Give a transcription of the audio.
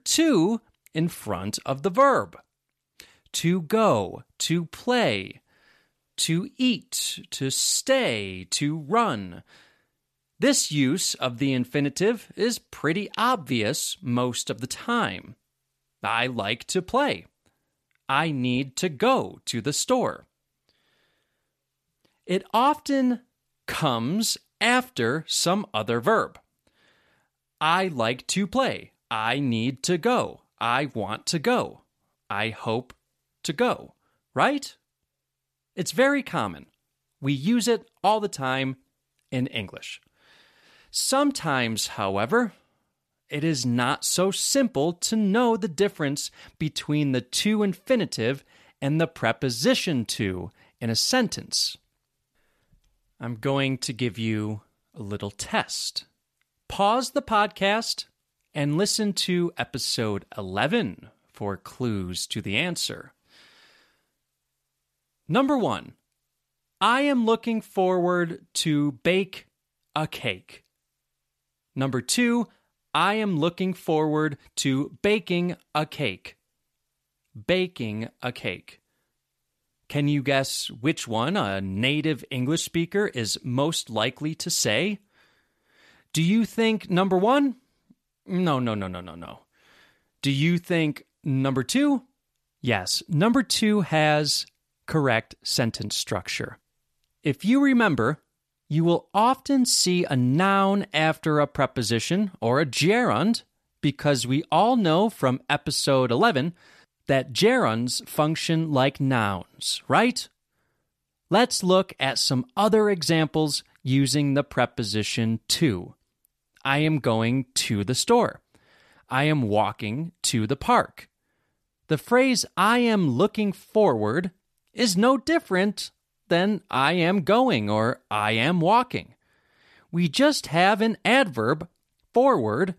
to in front of the verb. To go, to play, to eat, to stay, to run. This use of the infinitive is pretty obvious most of the time. I like to play. I need to go to the store. It often comes after some other verb i like to play, i need to go, i want to go, i hope to go, right? it's very common. we use it all the time in english. sometimes, however, it is not so simple to know the difference between the two infinitive and the preposition to in a sentence. i'm going to give you a little test. Pause the podcast and listen to episode 11 for clues to the answer. Number one, I am looking forward to bake a cake. Number two, I am looking forward to baking a cake. Baking a cake. Can you guess which one a native English speaker is most likely to say? Do you think number one? No, no, no, no, no, no. Do you think number two? Yes, number two has correct sentence structure. If you remember, you will often see a noun after a preposition or a gerund because we all know from episode 11 that gerunds function like nouns, right? Let's look at some other examples using the preposition to. I am going to the store. I am walking to the park. The phrase I am looking forward is no different than I am going or I am walking. We just have an adverb forward